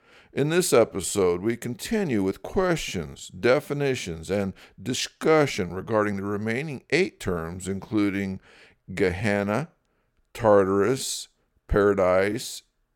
In this episode we continue with questions, definitions, and discussion regarding the remaining eight terms, including Gehenna, Tartarus, Paradise,